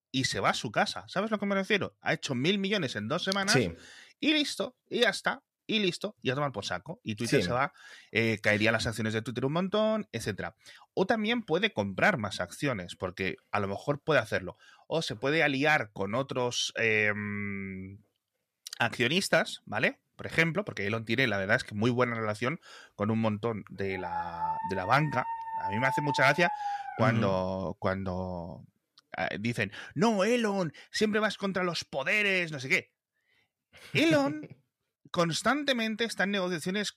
y se va a su casa ¿sabes lo que me refiero? Ha hecho mil millones en dos semanas sí. y listo y ya está y listo y ya tomar por saco y Twitter sí, ¿no? se va eh, caería las acciones de Twitter un montón etcétera o también puede comprar más acciones porque a lo mejor puede hacerlo o se puede aliar con otros eh, accionistas vale por ejemplo porque Elon tiene la verdad es que muy buena relación con un montón de la, de la banca a mí me hace mucha gracia cuando, uh-huh. cuando dicen, "No, Elon, siempre vas contra los poderes, no sé qué." Elon constantemente está en negociaciones